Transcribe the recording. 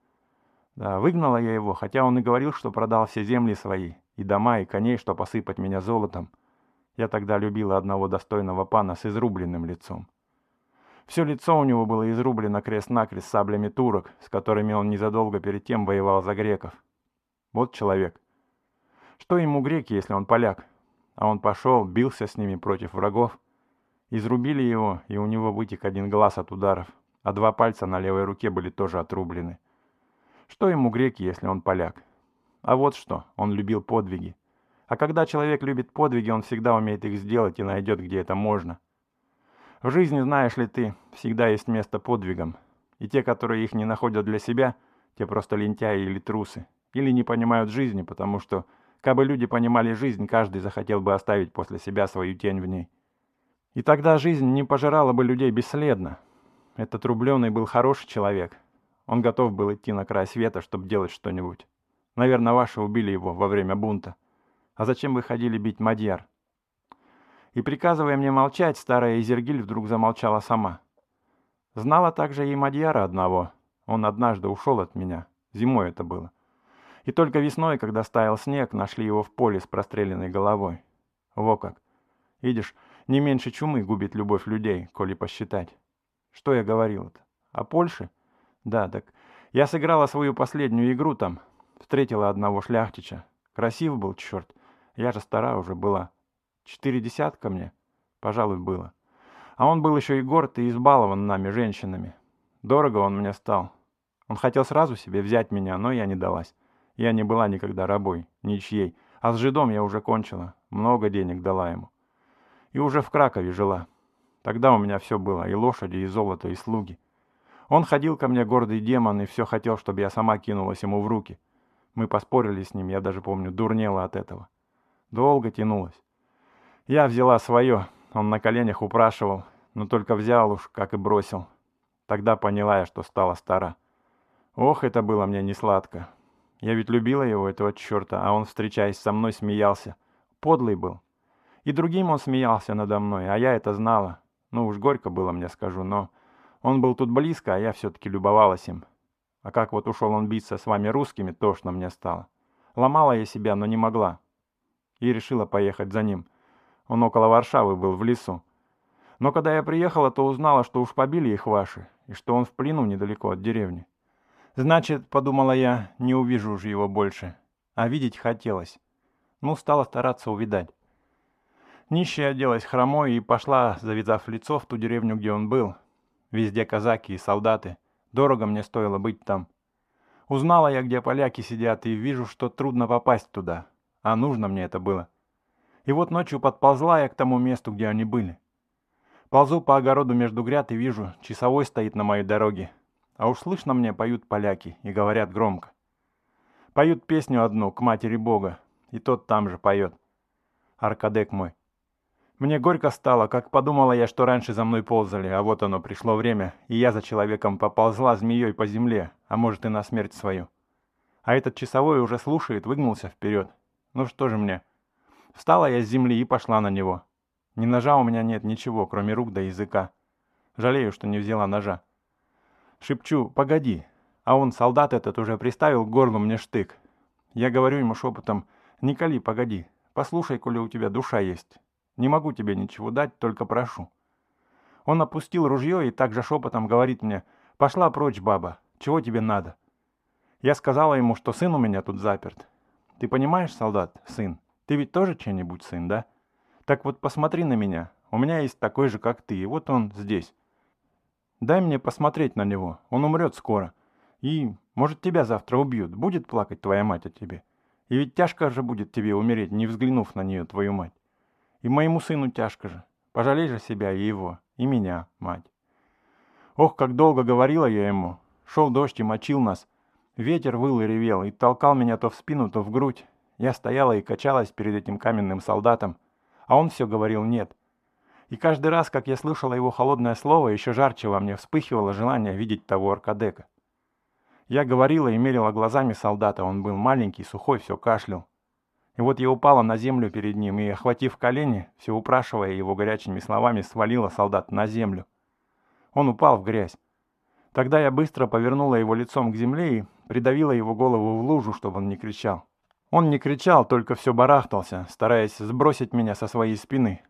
да, выгнала я его, хотя он и говорил, что продал все земли свои, и дома, и коней, что посыпать меня золотом. Я тогда любила одного достойного пана с изрубленным лицом. Все лицо у него было изрублено крест-накрест саблями турок, с которыми он незадолго перед тем воевал за греков. Вот человек. Что ему греки, если он поляк? А он пошел, бился с ними против врагов. Изрубили его, и у него вытек один глаз от ударов, а два пальца на левой руке были тоже отрублены. Что ему греки, если он поляк? А вот что, он любил подвиги. А когда человек любит подвиги, он всегда умеет их сделать и найдет, где это можно. В жизни, знаешь ли ты, всегда есть место подвигам. И те, которые их не находят для себя, те просто лентяи или трусы. Или не понимают жизни, потому что, как бы люди понимали жизнь, каждый захотел бы оставить после себя свою тень в ней. И тогда жизнь не пожирала бы людей бесследно. Этот рубленый был хороший человек, он готов был идти на край света, чтобы делать что-нибудь. Наверное, ваши убили его во время бунта. А зачем вы ходили бить Мадьяр? И приказывая мне молчать, старая Изергиль вдруг замолчала сама. Знала также и Мадьяра одного. Он однажды ушел от меня. Зимой это было. И только весной, когда стаял снег, нашли его в поле с простреленной головой. Во как. Видишь, не меньше чумы губит любовь людей, коли посчитать. Что я говорил-то? О Польше? Да, так я сыграла свою последнюю игру там, встретила одного шляхтича. Красив был, черт. Я же стара уже была. Четыре десятка мне, пожалуй, было. А он был еще и горд и избалован нами, женщинами. Дорого он мне стал. Он хотел сразу себе взять меня, но я не далась. Я не была никогда рабой, ничьей. А с жидом я уже кончила. Много денег дала ему. И уже в Кракове жила. Тогда у меня все было. И лошади, и золото, и слуги. Он ходил ко мне, гордый демон, и все хотел, чтобы я сама кинулась ему в руки. Мы поспорили с ним, я даже помню, дурнела от этого. Долго тянулась. Я взяла свое, он на коленях упрашивал, но только взял уж, как и бросил. Тогда поняла я, что стала стара. Ох, это было мне не сладко. Я ведь любила его, этого черта, а он, встречаясь со мной, смеялся. Подлый был. И другим он смеялся надо мной, а я это знала. Ну уж горько было мне, скажу, но... Он был тут близко, а я все-таки любовалась им. А как вот ушел он биться с вами русскими, тошно мне стало. Ломала я себя, но не могла. И решила поехать за ним. Он около Варшавы был, в лесу. Но когда я приехала, то узнала, что уж побили их ваши, и что он в плену недалеко от деревни. Значит, подумала я, не увижу уже его больше. А видеть хотелось. Ну, стала стараться увидать. Нищая оделась хромой и пошла, завязав лицо в ту деревню, где он был, Везде казаки и солдаты. Дорого мне стоило быть там. Узнала я, где поляки сидят, и вижу, что трудно попасть туда. А нужно мне это было. И вот ночью подползла я к тому месту, где они были. Ползу по огороду между гряд и вижу, часовой стоит на моей дороге. А уж слышно мне поют поляки и говорят громко. Поют песню одну к матери Бога, и тот там же поет. Аркадек мой. Мне горько стало, как подумала я, что раньше за мной ползали, а вот оно, пришло время, и я за человеком поползла змеей по земле, а может и на смерть свою. А этот часовой уже слушает, выгнулся вперед. Ну что же мне? Встала я с земли и пошла на него. Ни ножа у меня нет, ничего, кроме рук да языка. Жалею, что не взяла ножа. Шепчу, погоди, а он, солдат этот, уже приставил к горлу мне штык. Я говорю ему шепотом, «Николи, погоди, послушай, коли у тебя душа есть». Не могу тебе ничего дать, только прошу. Он опустил ружье и также шепотом говорит мне: "Пошла прочь, баба. Чего тебе надо?" Я сказала ему, что сын у меня тут заперт. Ты понимаешь, солдат, сын. Ты ведь тоже чей-нибудь сын, да? Так вот посмотри на меня. У меня есть такой же, как ты. И вот он здесь. Дай мне посмотреть на него. Он умрет скоро. И может тебя завтра убьют. Будет плакать твоя мать о тебе. И ведь тяжко же будет тебе умереть, не взглянув на нее твою мать. И моему сыну тяжко же. Пожалей же себя и его, и меня, мать. Ох, как долго говорила я ему. Шел дождь и мочил нас. Ветер выл и ревел, и толкал меня то в спину, то в грудь. Я стояла и качалась перед этим каменным солдатом. А он все говорил «нет». И каждый раз, как я слышала его холодное слово, еще жарче во мне вспыхивало желание видеть того аркадека. Я говорила и мерила глазами солдата. Он был маленький, сухой, все кашлял. И вот я упала на землю перед ним, и, охватив колени, все упрашивая его горячими словами, свалила солдат на землю. Он упал в грязь. Тогда я быстро повернула его лицом к земле и придавила его голову в лужу, чтобы он не кричал. Он не кричал, только все барахтался, стараясь сбросить меня со своей спины.